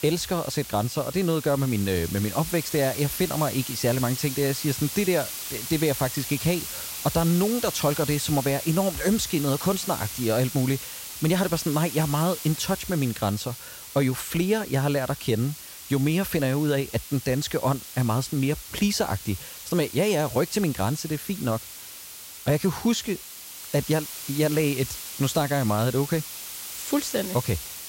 elsker at sætte grænser, og det er noget at gøre med min, øh, med min opvækst, det er, at jeg finder mig ikke i særlig mange ting, det er, jeg siger sådan, det der, det, det, vil jeg faktisk ikke have, og der er nogen, der tolker det som at være enormt ømskindet og kunstneragtig og alt muligt, men jeg har det bare sådan, nej, jeg har meget en touch med mine grænser, og jo flere jeg har lært at kende, jo mere finder jeg ud af, at den danske ånd er meget sådan mere pliseragtig, som med, ja, ja, ryg til min grænse, det er fint nok, og jeg kan huske, at jeg, jeg lagde et, nu snakker jeg meget, er det okay? Fuldstændig. Okay.